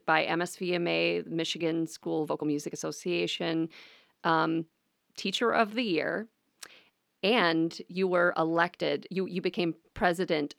by msvma michigan school vocal music association um, teacher of the year and you were elected, you, you became